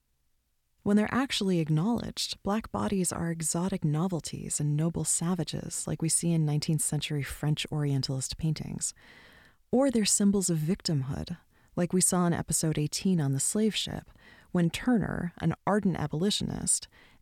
When they're actually acknowledged, black bodies are exotic novelties and noble savages, like we see in 19th century French Orientalist paintings. Or they're symbols of victimhood, like we saw in episode 18 on the slave ship, when Turner, an ardent abolitionist,